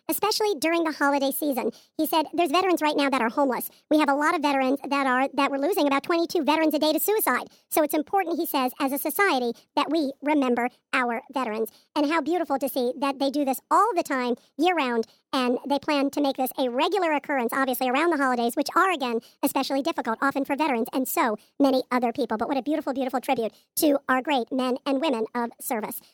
especially during the holiday season he said there's veterans right now that are homeless we have a lot of veterans that are that we're losing about 22 veterans a day to suicide so it's important he says as a society that we remember our veterans and how beautiful to see that they do this all the time year round and they plan to make this a regular occurrence, obviously, around the holidays, which are again, especially difficult, often for veterans and so many other people. But what a beautiful, beautiful tribute to our great men and women of service.